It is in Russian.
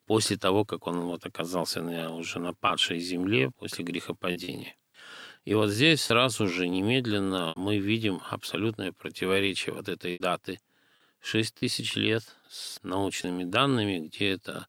после того, как он вот оказался на, уже на падшей земле да. после грехопадения и вот здесь сразу же немедленно мы видим абсолютное противоречие вот этой даты шесть тысяч лет с научными данными где это